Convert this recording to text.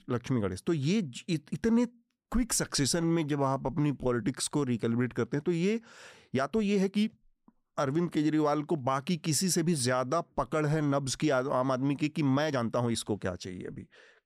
लक्ष्मी गणेश तो ये इतने क्विक सक्सेशन में जब आप हाँ अपनी पॉलिटिक्स को रिकलिबरेट करते हैं तो ये या तो ये है कि अरविंद केजरीवाल को बाकी किसी से भी ज्यादा पकड़ है नब्ज की आद, आम आदमी की कि मैं जानता हूं इसको क्या चाहिए अभी